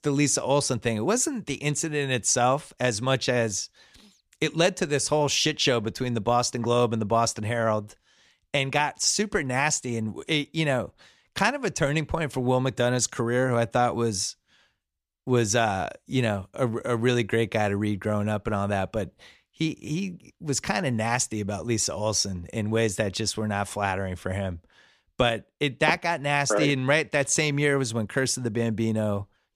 the lisa olson thing it wasn't the incident itself as much as it led to this whole shit show between the boston globe and the boston herald and got super nasty and you know kind of a turning point for will mcdonough's career who i thought was was uh, you know a, a really great guy to read growing up and all that but he he was kind of nasty about lisa olson in ways that just were not flattering for him but it that got nasty, right. and right that same year was when Curse of the Bambino